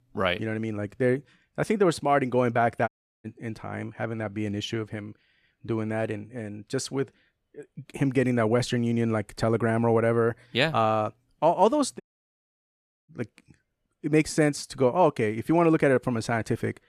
right you know what i mean like they i think they were smart in going back that in, in time having that be an issue of him doing that and and just with him getting that western union like telegram or whatever yeah uh all, all those things like it makes sense to go oh, okay if you want to look at it from a scientific